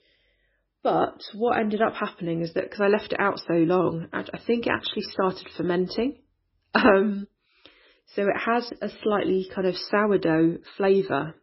But what ended up happening is that because I left it out so long, I think it actually started fermenting. Um so it had a slightly kind of sourdough flavour,